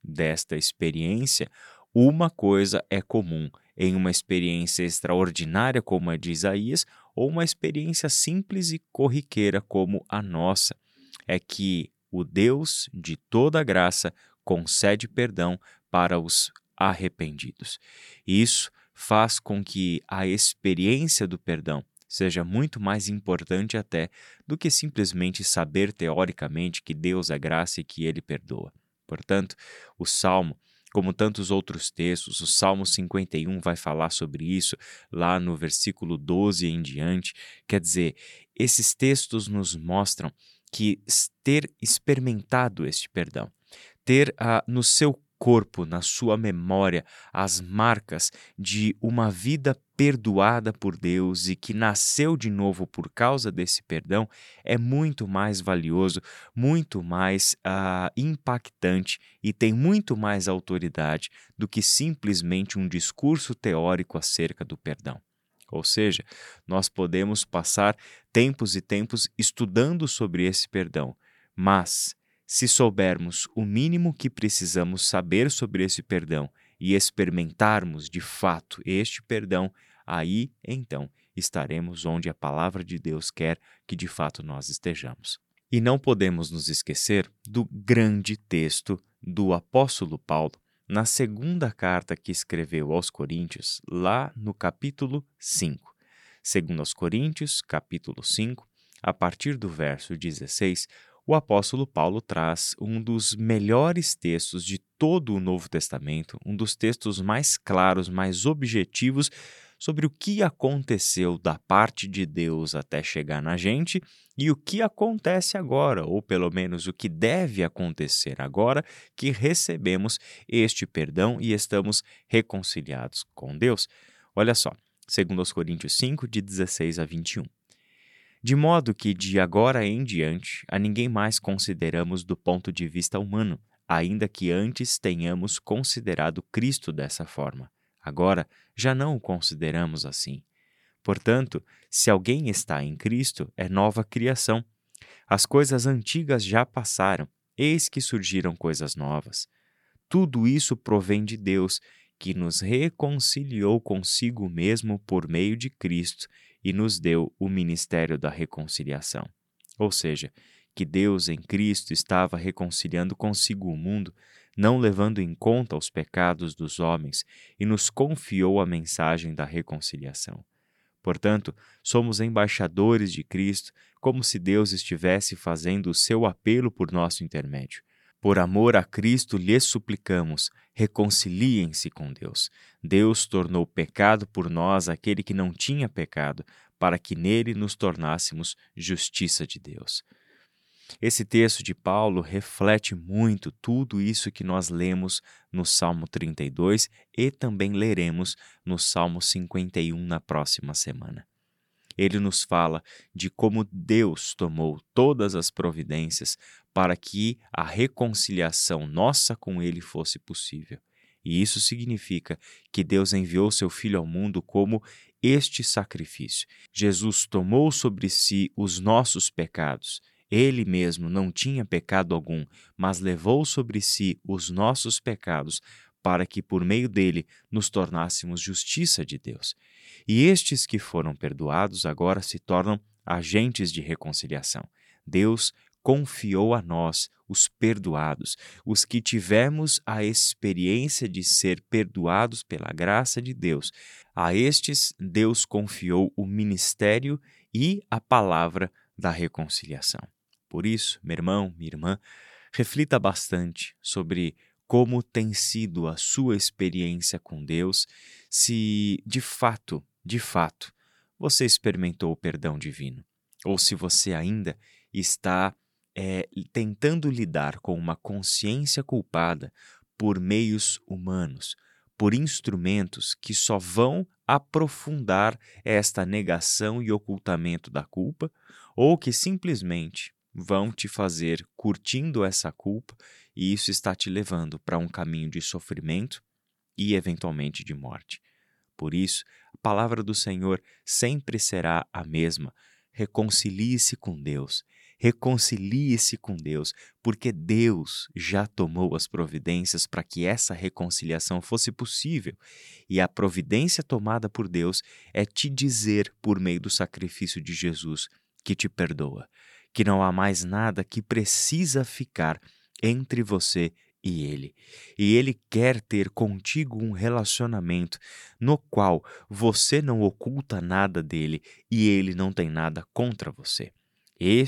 Desta experiência, uma coisa é comum em uma experiência extraordinária como a de Isaías, ou uma experiência simples e corriqueira como a nossa. É que o Deus de toda a graça concede perdão para os arrependidos. Isso faz com que a experiência do perdão seja muito mais importante, até do que simplesmente saber teoricamente que Deus é graça e que Ele perdoa. Portanto, o Salmo, como tantos outros textos, o Salmo 51 vai falar sobre isso lá no versículo 12 em diante. Quer dizer, esses textos nos mostram que ter experimentado este perdão, ter ah, no seu Corpo, na sua memória, as marcas de uma vida perdoada por Deus e que nasceu de novo por causa desse perdão é muito mais valioso, muito mais ah, impactante e tem muito mais autoridade do que simplesmente um discurso teórico acerca do perdão. Ou seja, nós podemos passar tempos e tempos estudando sobre esse perdão, mas. Se soubermos o mínimo que precisamos saber sobre esse perdão e experimentarmos de fato este perdão, aí então estaremos onde a palavra de Deus quer que de fato nós estejamos. E não podemos nos esquecer do grande texto do Apóstolo Paulo na segunda carta que escreveu aos Coríntios, lá no capítulo 5. Segundo aos Coríntios, capítulo 5, a partir do verso 16. O apóstolo Paulo traz um dos melhores textos de todo o Novo Testamento, um dos textos mais claros, mais objetivos, sobre o que aconteceu da parte de Deus até chegar na gente e o que acontece agora, ou pelo menos o que deve acontecer agora, que recebemos este perdão e estamos reconciliados com Deus. Olha só: 2 Coríntios 5, de 16 a 21. De modo que, de agora em diante, a ninguém mais consideramos do ponto de vista humano, ainda que antes tenhamos considerado Cristo dessa forma. Agora já não o consideramos assim. Portanto, se alguém está em Cristo, é nova criação. As coisas antigas já passaram, eis que surgiram coisas novas. Tudo isso provém de Deus, que nos reconciliou consigo mesmo por meio de Cristo. E nos deu o ministério da reconciliação. Ou seja, que Deus em Cristo estava reconciliando consigo o mundo, não levando em conta os pecados dos homens, e nos confiou a mensagem da reconciliação. Portanto, somos embaixadores de Cristo, como se Deus estivesse fazendo o seu apelo por nosso intermédio. Por amor a Cristo lhe suplicamos, reconciliem-se com Deus. Deus tornou pecado por nós aquele que não tinha pecado, para que nele nos tornássemos justiça de Deus. Esse texto de Paulo reflete muito tudo isso que nós lemos no Salmo 32 e também leremos no Salmo 51 na próxima semana. Ele nos fala de como Deus tomou todas as providências para que a reconciliação nossa com Ele fosse possível. E isso significa que Deus enviou seu Filho ao mundo como este sacrifício. Jesus tomou sobre si os nossos pecados. Ele mesmo não tinha pecado algum, mas levou sobre si os nossos pecados, para que por meio dele nos tornássemos justiça de Deus. E estes que foram perdoados agora se tornam agentes de reconciliação. Deus, Confiou a nós, os perdoados, os que tivemos a experiência de ser perdoados pela graça de Deus, a estes Deus confiou o ministério e a palavra da reconciliação. Por isso, meu irmão, minha irmã, reflita bastante sobre como tem sido a sua experiência com Deus, se de fato, de fato, você experimentou o perdão divino, ou se você ainda está. É, tentando lidar com uma consciência culpada por meios humanos, por instrumentos que só vão aprofundar esta negação e ocultamento da culpa ou que simplesmente vão te fazer curtindo essa culpa e isso está te levando para um caminho de sofrimento e eventualmente de morte. Por isso, a palavra do Senhor sempre será a mesma: Reconcilie-se com Deus, Reconcilie-se com Deus, porque Deus já tomou as providências para que essa reconciliação fosse possível, e a providência tomada por Deus é te dizer, por meio do sacrifício de Jesus, que te perdoa, que não há mais nada que precisa ficar entre você e Ele, e Ele quer ter contigo um relacionamento no qual você não oculta nada dele e Ele não tem nada contra você.